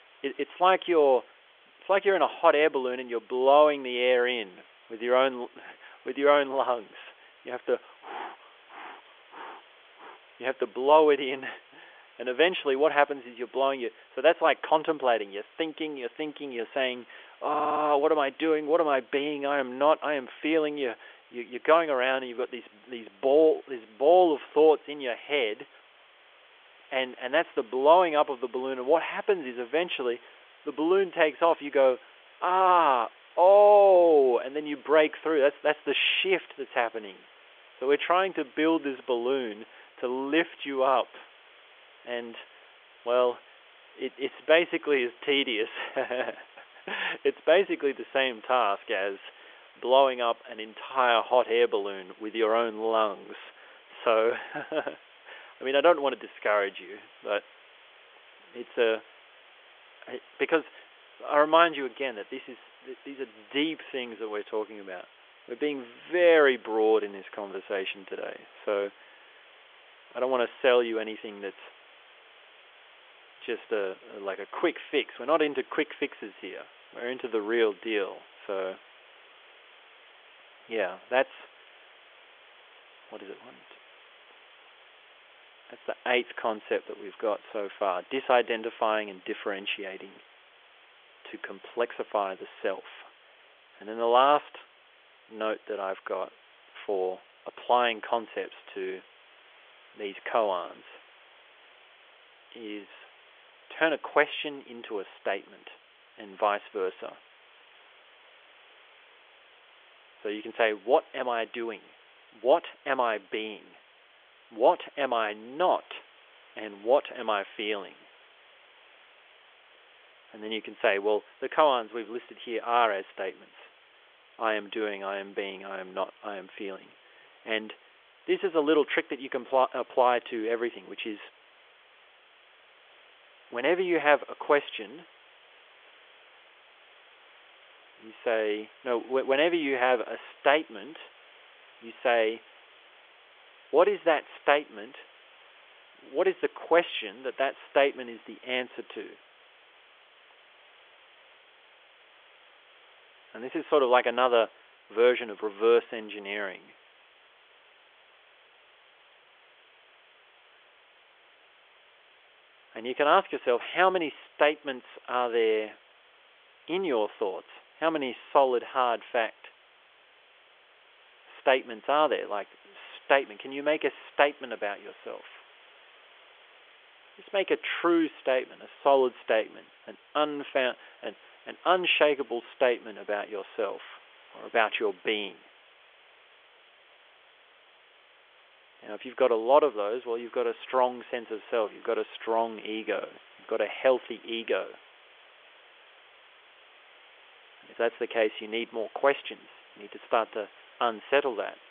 it, it's like you're it's like you're in a hot air balloon and you're blowing the air in with your own, with your own lungs, you have to, you have to blow it in, and eventually, what happens is you're blowing you. So that's like contemplating. You're thinking, you're thinking, you're saying, "Oh, what am I doing? What am I being? I am not. I am feeling." You, you're going around, and you've got this, these ball, this ball of thoughts in your head, and and that's the blowing up of the balloon. And what happens is eventually, the balloon takes off. You go, ah. Oh, and then you break through. That's that's the shift that's happening. So we're trying to build this balloon to lift you up. And well, it, it's basically as tedious. it's basically the same task as blowing up an entire hot air balloon with your own lungs. So I mean I don't want to discourage you, but it's a, a because I remind you again that this is that these are deep things that we're talking about. We're being very broad in this conversation today. So I don't want to sell you anything that's just a like a quick fix. We're not into quick fixes here. We're into the real deal. So yeah, that's what is it one two, four, five, six, seven, That's the eighth concept that we've got so far, disidentifying and differentiating. To complexify the self. And then the last note that I've got for applying concepts to these koans is turn a question into a statement and vice versa. So you can say, What am I doing? What am I being? What am I not? And what am I feeling? And then you can say, well, the koans we've listed here are as statements. I am doing, I am being, I am not, I am feeling. And this is a little trick that you can pl- apply to everything, which is whenever you have a question, you say, no, w- whenever you have a statement, you say, what is that statement? What is the question that that statement is the answer to? And this is sort of like another version of reverse engineering. And you can ask yourself how many statements are there in your thoughts? How many solid, hard fact statements are there? Like, statement, can you make a statement about yourself? Just make a true statement, a solid statement, an unfound statement. An unshakable statement about yourself or about your being. Now, if you've got a lot of those, well, you've got a strong sense of self, you've got a strong ego, you've got a healthy ego. And if that's the case, you need more questions, you need to start to unsettle that.